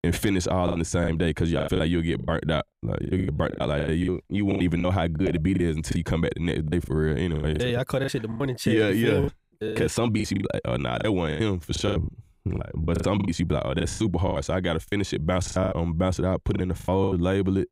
and finish all in the same day, cause I feel like you'll get burnt out. Like you'll get burnt out like that. You you won't even know how good the beat is until you come back the next day for real. Anyway, so. yeah, hey, I call that shit the morning check. Yeah, yeah, yeah, cause some beats you be like, "Oh nah, that wasn't him for sure." Like, but some beats you be like, oh, that's super hard. So I gotta finish it, bounce it out, I'm bounce it out, put it in a folder, label it.